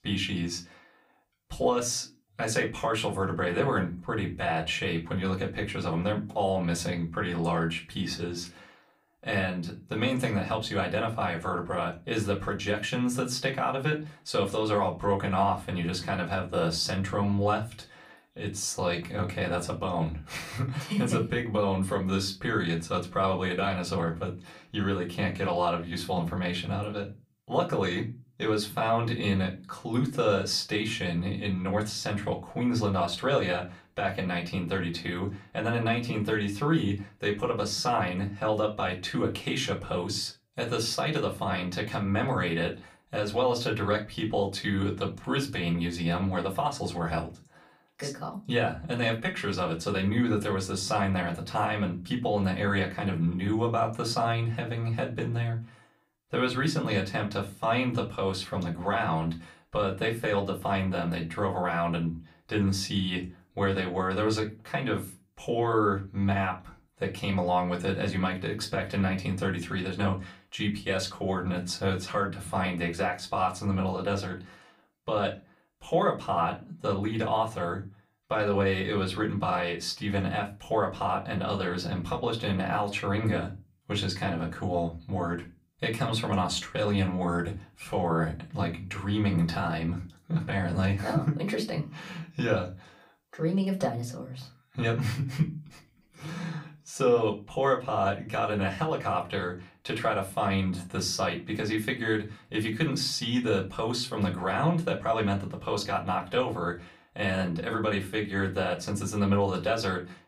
Plus, I say partial vertebrae, they were in pretty bad shape. When you look at pictures of them, they're all missing pretty large pieces. And the main thing that helps you identify a vertebra is the projections that stick out of it. So if those are all broken off and you just kind of have the centrum left, it's like, okay, that's a bone. it's a big bone from this period, so it's probably a dinosaur, but you really can't get a lot of useful information out of it. Luckily, it was found in Clutha Station in north central Queensland, Australia, back in 1932. And then in 1933, they put up a sign held up by two acacia posts at the site of the find to commemorate it, as well as to direct people to the Brisbane Museum where the fossils were held good call. yeah, and they have pictures of it, so they knew that there was this sign there at the time, and people in the area kind of knew about the sign having had been there. there was recently an attempt to find the posts from the ground, but they failed to find them. they drove around and didn't see where they were. there was a kind of poor map that came along with it, as you might expect. in 1933, there's no gps coordinates, so it's hard to find the exact spots in the middle of the desert. but porapot, the lead author, by the way, it was written by Stephen F. Porapot and others, and published in Alcheringa, which is kind of a cool word. It comes from an Australian word for like dreaming time, apparently. Oh, interesting. yeah. Dreaming of dinosaurs. Yep. so Porapot got in a helicopter to try to find the site because he figured if you couldn't see the posts from the ground, that probably meant that the post got knocked over and everybody figured that since it's in the middle of the desert